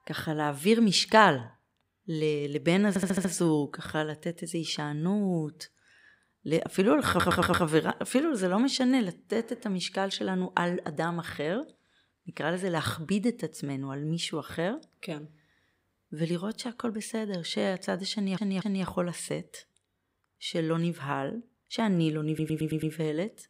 ככה להעביר משקל. לבן הזוג, ככה לתת איזו הישענות, אפילו על חברה, אפילו זה לא משנה, לתת את המשקל שלנו על אדם אחר, נקרא לזה להכביד את עצמנו על מישהו אחר, כן. ולראות שהכל בסדר, שהצד השני יכול לשאת, שלא נבהל, שאני לא נבהלת,